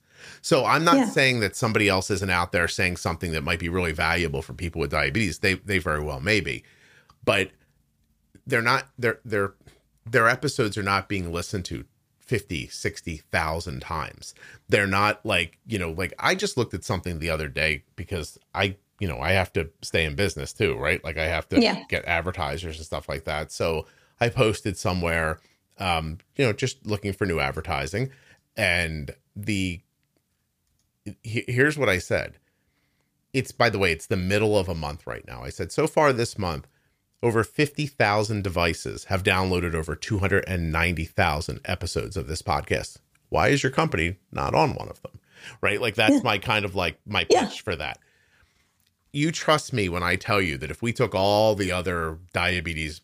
So I'm not yeah. saying that somebody else isn't out there saying something that might be really valuable for people with diabetes. They they very well maybe. But they're not they're their their episodes are not being listened to 50, 60,000 times. They're not like, you know, like I just looked at something the other day because I you know, I have to stay in business too, right? Like I have to yeah. get advertisers and stuff like that. So I posted somewhere, um, you know, just looking for new advertising. And the, here's what I said. It's, by the way, it's the middle of a month right now. I said, so far this month, over 50,000 devices have downloaded over 290,000 episodes of this podcast. Why is your company not on one of them, right? Like that's yeah. my kind of like my pitch yeah. for that you trust me when i tell you that if we took all the other diabetes